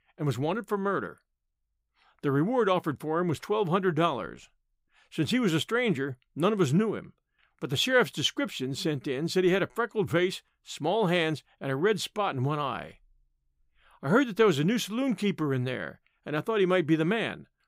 and was wanted for murder. The reward offered for him was twelve hundred dollars. Since he was a stranger, none of us knew him, but the sheriff's description sent in said he had a freckled face, small hands, and a red spot in one eye. I heard that there was a new saloon keeper in there, and I thought he might be the man,